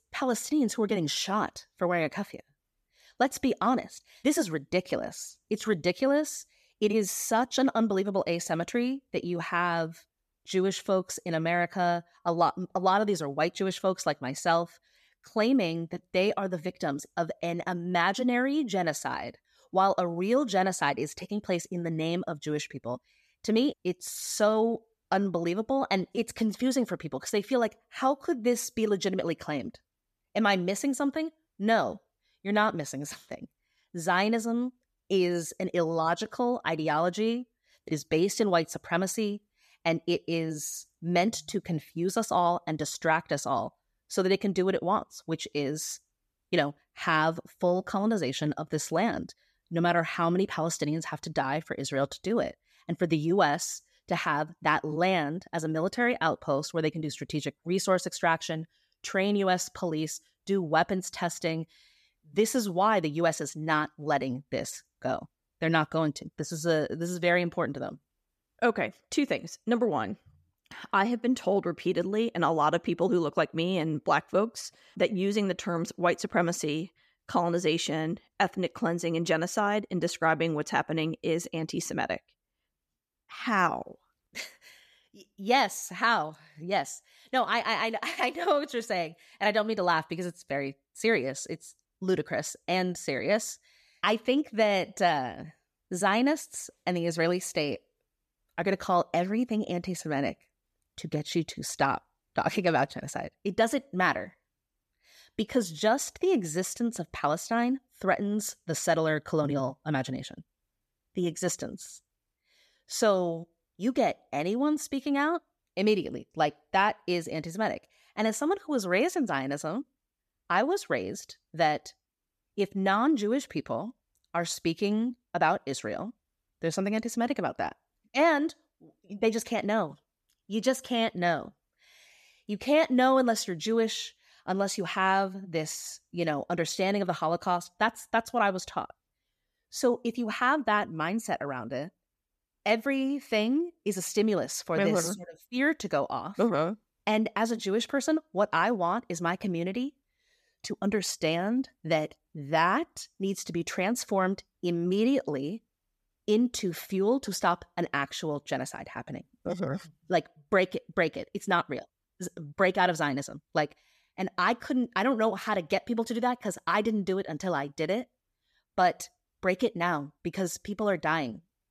Palestinians who are getting shot for wearing a kafia? Let's be honest. This is ridiculous. It's ridiculous. It is such an unbelievable asymmetry that you have Jewish folks in America. A lot, a lot of these are white Jewish folks, like myself, claiming that they are the victims of an imaginary genocide while a real genocide is taking place in the name of Jewish people. To me, it's so unbelievable and it's confusing for people because they feel like, how could this be legitimately claimed? Am I missing something? No. You're not missing something. Zionism is an illogical ideology that is based in white supremacy, and it is meant to confuse us all and distract us all, so that it can do what it wants, which is, you know, have full colonization of this land, no matter how many Palestinians have to die for Israel to do it, and for the U.S. to have that land as a military outpost where they can do strategic resource extraction, train U.S. police, do weapons testing. This is why the U.S. is not letting this go. They're not going to. This is a. This is very important to them. Okay. Two things. Number one, I have been told repeatedly, and a lot of people who look like me and Black folks, that using the terms white supremacy, colonization, ethnic cleansing, and genocide in describing what's happening is anti-Semitic. How? yes. How? Yes. No. I. I. I know what you're saying, and I don't mean to laugh because it's very serious. It's. Ludicrous and serious. I think that uh, Zionists and the Israeli state are going to call everything anti Semitic to get you to stop talking about genocide. It doesn't matter because just the existence of Palestine threatens the settler colonial imagination. The existence. So you get anyone speaking out immediately. Like that is anti Semitic. And as someone who was raised in Zionism, I was raised that if non-Jewish people are speaking about Israel, there's something anti-Semitic about that, and they just can't know. You just can't know. You can't know unless you're Jewish, unless you have this, you know, understanding of the Holocaust. That's that's what I was taught. So if you have that mindset around it, everything is a stimulus for this sort of fear to go off. And as a Jewish person, what I want is my community. To understand that that needs to be transformed immediately into fuel to stop an actual genocide happening. Mm-hmm. Like break it, break it. It's not real. It's break out of Zionism. Like, and I couldn't, I don't know how to get people to do that because I didn't do it until I did it. But break it now because people are dying